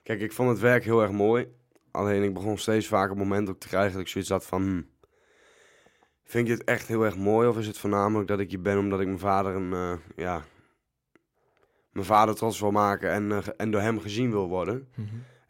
Kijk, ik vond het werk heel erg mooi. Alleen ik begon steeds vaker momenten te krijgen dat ik zoiets had van... Hmm... Vind je het echt heel erg mooi? Of is het voornamelijk dat ik hier ben omdat ik mijn vader een... Uh, ja... Mijn vader trots wil maken en, uh, en door hem gezien wil worden. Mm-hmm.